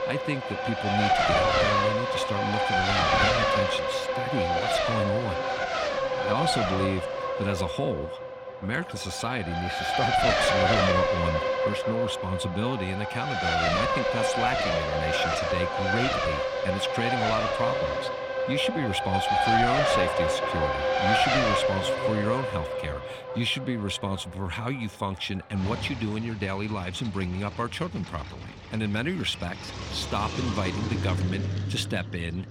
I think that people need to get out there and they need to start looking around, paying attention, studying what's going on. I also believe that as a whole, American society needs to start focusing a little more on personal responsibility and accountability. And I think that's lacking in our nation today greatly, and it's creating a lot of problems. You should be responsible for your own safety and security. You should be responsible for your own health care. You should be responsible for how you function and what you do in your daily lives and bringing up our children properly. And in many respects, stop inviting the government to step in